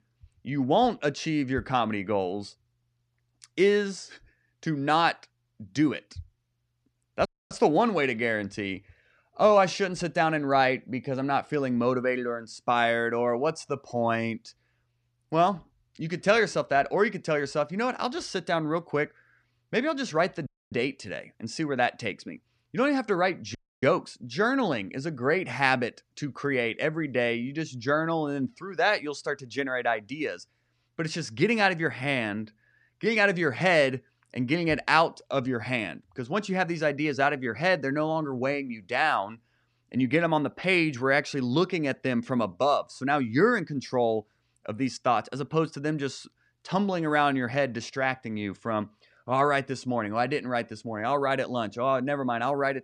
you won't achieve your comedy goals is To not do it—that's the one way to guarantee. Oh, I shouldn't sit down and write because I'm not feeling motivated or inspired, or what's the point? Well, you could tell yourself that, or you could tell yourself, you know what? I'll just sit down real quick. Maybe I'll just write the date today and see where that takes me. You don't even have to write jokes. Journaling is a great habit to create every day. You just journal, and then through that, you'll start to generate ideas. But it's just getting out of your hand, getting out of your head. And getting it out of your hand, because once you have these ideas out of your head, they're no longer weighing you down, and you get them on the page. We're actually looking at them from above, so now you're in control of these thoughts, as opposed to them just tumbling around in your head, distracting you. From all oh, right, this morning well, I didn't write. This morning I'll write at lunch. Oh, never mind. I'll write